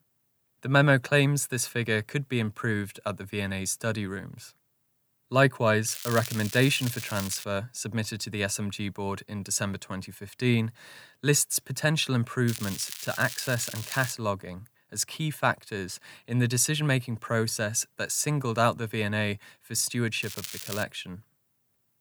The memo claims this figure could be improved at the VNA study rooms. Likewise, a recommendation for transfer submitted to the SMG board in December 2015 lists potential improvements to access and cataloging as key factors in the decision-making process that singled out the VNA for stewardship of the collection.